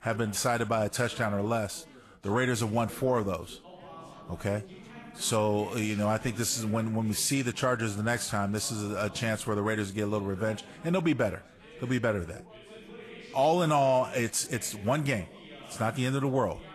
have been decided by a touchdown or less. The Raiders have won four of those. Okay. So, you know, I think this is when when we see the Chargers the next time, this is a chance where the Raiders get a little revenge and they'll be better. They'll be better at that. All in all, it's it's one game. It's not the end of the world.